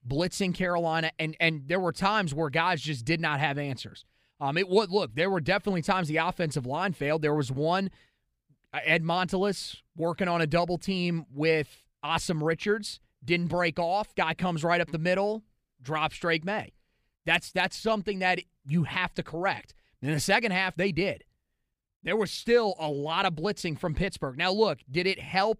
blitzing Carolina. And, and there were times where guys just did not have answers. Um, it would, Look, there were definitely times the offensive line failed. There was one, Ed Montalis working on a double team with. Awesome Richards didn't break off. Guy comes right up the middle, drop Drake May. That's that's something that you have to correct. In the second half, they did. There was still a lot of blitzing from Pittsburgh. Now, look, did it help